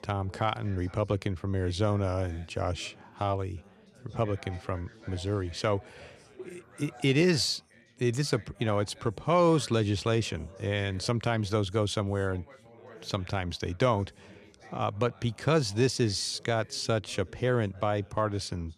Tom Cotton, Republican from Arizona; and Josh Hawley, Republican from Missouri. So it is—it is, it is a you know—it's proposed legislation, and sometimes those go somewhere, and sometimes they don't. Uh, but because this has got such apparent bipartisan